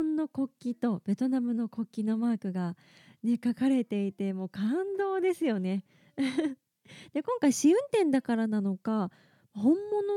の国旗とベトナムの国旗のマークがね書かれていてもう感動ですよね。で今回試運転だからなのか本物